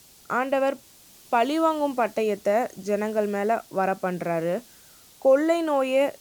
ஆண்டவர் பழிவாங்கும் பட்டயத்தை ஜனங்கள் மேலே வரப்பன்றாரு கொள்ளை நோயே